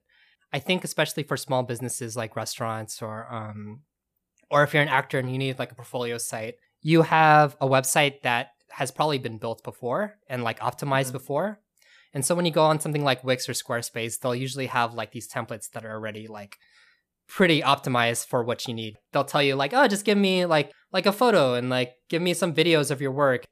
i think especially for small businesses like restaurants or um or if you're an actor and you need like a portfolio site you have a website that has probably been built before and like optimized mm-hmm. before and so when you go on something like Wix or Squarespace, they'll usually have like these templates that are already like pretty optimized for what you need. They'll tell you like, oh, just give me like like a photo and like give me some videos of your work,